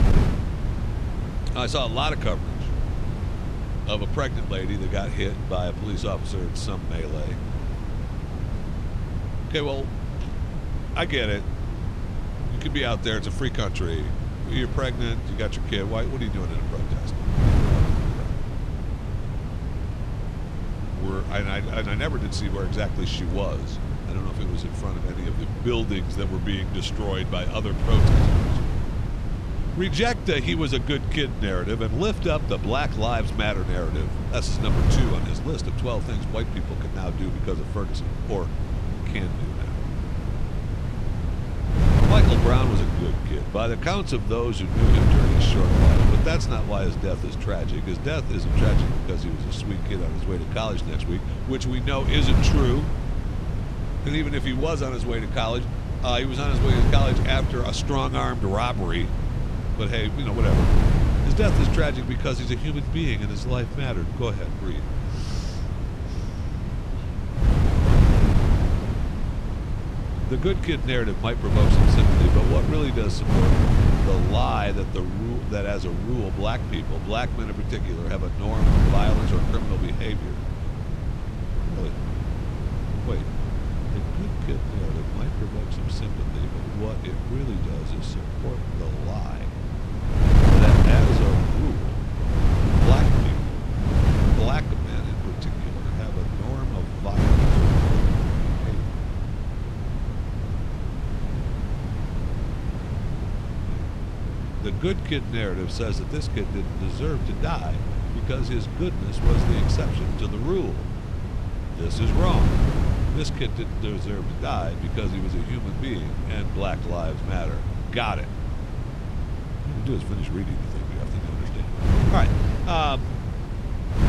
I saw a lot of coverage of a pregnant lady that got hit by a police officer in some melee. Okay, well, I get it. You can be out there. It's a free country. You're pregnant, You got your kid? Why? What are you doing in a protest? What are you doing out there in the crowd? We and i and I never did see where exactly she was. I don't know if it was in front of any of the buildings that were being destroyed by other protesters. Reject the he was a good kid narrative and lift up the Black Lives Matter narrative. That's his number two on his list of 12 things white people can now do because of Ferguson or can do now. Michael Brown was a good kid by the counts of those who knew him during his short life, but that's not why his death is tragic. His death isn't tragic because he was a sweet kid on his way to college next week, which we know isn't true. And even if he was on his way to college, uh, he was on his way to college after a strong armed robbery. But hey, you know whatever. His death is tragic because he's a human being and his life mattered. Go ahead, breathe. All life matters. The good kid narrative might provoke some sympathy, but what really does support the lie that the that as a rule black people, black men in particular, have a norm of violence or criminal behavior. Really? Wait. The good kid narrative might provoke some sympathy, but what it really does is support the lie That as a rule, black people, black men in particular, have a norm of violence or criminal behavior. I don't know that I. The good kid narrative says that this kid didn't deserve to die because his goodness was the exception to the rule. This is wrong. This kid didn't deserve to die because he was a human being and Black Lives Matter. Got it. All you have to do is finish reading the thing, Jeff. Then you understand. All right. Um,